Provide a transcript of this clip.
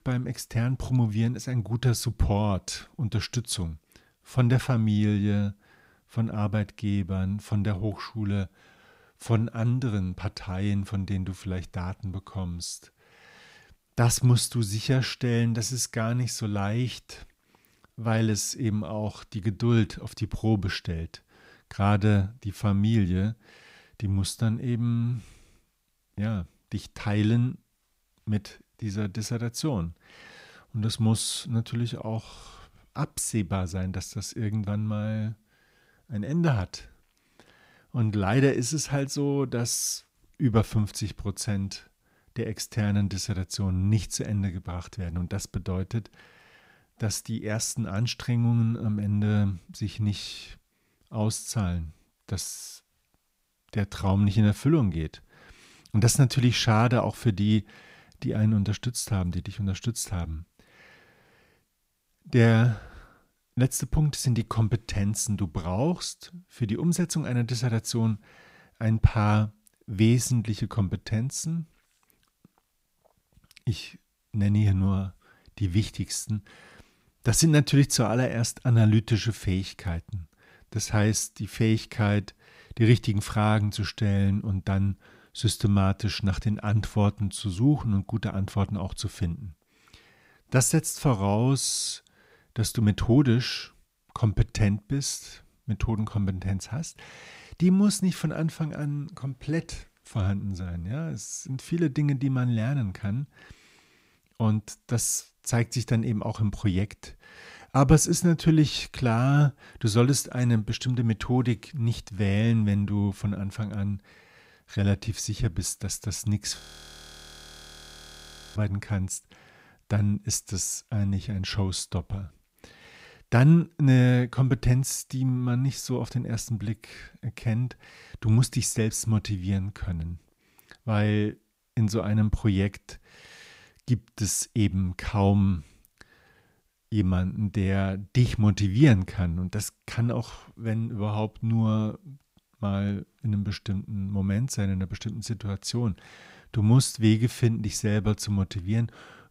beim externen Promovieren ist ein guter Support, Unterstützung von der Familie, von Arbeitgebern, von der Hochschule, von anderen Parteien, von denen du vielleicht Daten bekommst. Das musst du sicherstellen, das ist gar nicht so leicht. Weil es eben auch die Geduld auf die Probe stellt. Gerade die Familie, die muss dann eben ja, dich teilen mit dieser Dissertation. Und das muss natürlich auch absehbar sein, dass das irgendwann mal ein Ende hat. Und leider ist es halt so, dass über 50 Prozent der externen Dissertationen nicht zu Ende gebracht werden. Und das bedeutet, dass die ersten Anstrengungen am Ende sich nicht auszahlen, dass der Traum nicht in Erfüllung geht. Und das ist natürlich schade auch für die, die einen unterstützt haben, die dich unterstützt haben. Der letzte Punkt sind die Kompetenzen. Du brauchst für die Umsetzung einer Dissertation ein paar wesentliche Kompetenzen. Ich nenne hier nur die wichtigsten. Das sind natürlich zuallererst analytische Fähigkeiten. Das heißt die Fähigkeit, die richtigen Fragen zu stellen und dann systematisch nach den Antworten zu suchen und gute Antworten auch zu finden. Das setzt voraus, dass du methodisch kompetent bist, Methodenkompetenz hast. Die muss nicht von Anfang an komplett vorhanden sein. Ja? Es sind viele Dinge, die man lernen kann. Und das zeigt sich dann eben auch im Projekt. Aber es ist natürlich klar, du solltest eine bestimmte Methodik nicht wählen, wenn du von Anfang an relativ sicher bist, dass das nichts für erarbeiten kannst. Dann ist das eigentlich ein Showstopper. Dann eine Kompetenz, die man nicht so auf den ersten Blick erkennt. Du musst dich selbst motivieren können, weil in so einem Projekt gibt es eben kaum jemanden, der dich motivieren kann. Und das kann auch, wenn überhaupt nur mal, in einem bestimmten Moment sein, in einer bestimmten Situation. Du musst Wege finden, dich selber zu motivieren.